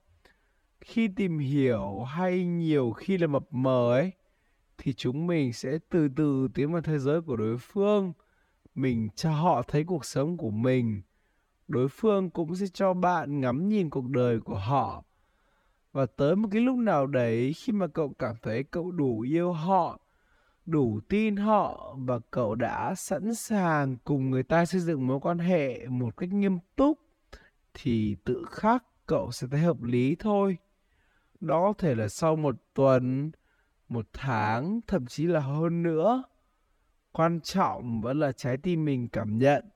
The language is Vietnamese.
khi tìm hiểu hay nhiều khi là mập mờ ấy thì chúng mình sẽ từ từ tiến vào thế giới của đối phương mình cho họ thấy cuộc sống của mình đối phương cũng sẽ cho bạn ngắm nhìn cuộc đời của họ và tới một cái lúc nào đấy khi mà cậu cảm thấy cậu đủ yêu họ Đủ tin họ và cậu đã sẵn sàng cùng người ta xây dựng mối quan hệ một cách nghiêm túc thì tự khắc cậu sẽ thấy hợp lý thôi. Đó có thể là sau một tuần, một tháng, thậm chí là hơn nữa. Quan trọng vẫn là trái tim mình cảm nhận,